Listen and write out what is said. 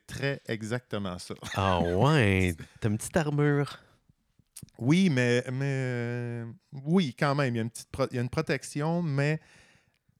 très exactement ça. Ah oh, ouais, t'as une petite armure. Oui, mais mais euh, oui, quand même. Il y, a une petite pro- il y a une protection, mais